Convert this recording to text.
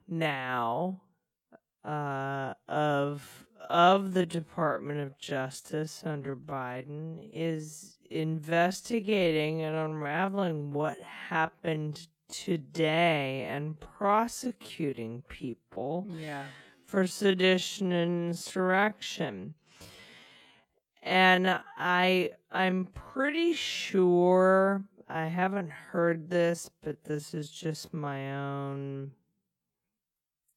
Now, uh, of of the Department of Justice under Biden is investigating and unraveling what happened today and prosecuting people yeah. for sedition and insurrection, and I I'm pretty sure I haven't heard this but this is just my own uh,